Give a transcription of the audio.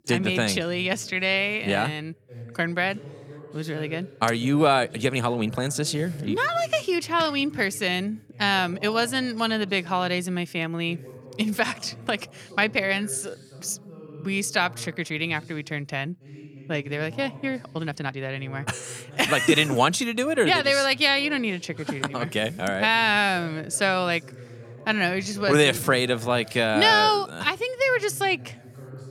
Did I the made thing. chili yesterday yeah. and cornbread. It was really good. Are you? Uh, do you have any Halloween plans this year? You... Not like a huge Halloween person. Um, it wasn't one of the big holidays in my family. In fact, like my parents, we stopped trick or treating after we turned ten. Like they were like, "Yeah, you're old enough to not do that anymore." like they didn't want you to do it, or yeah, they, they just... were like, "Yeah, you don't need a trick or treat anymore. okay, all right. Um, so like, I don't know. It just wasn't... were they afraid of like? Uh... No, I think they were just like.